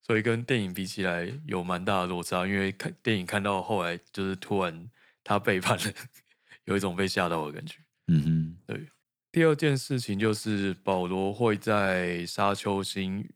所以跟电影比起来有蛮大的落差，因为看电影看到后来就是突然他背叛了，有一种被吓到的感觉。嗯哼，对。第二件事情就是保罗会在沙丘星